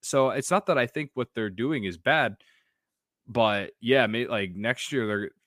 so it's not that i think what they're doing is bad but yeah maybe like next year they're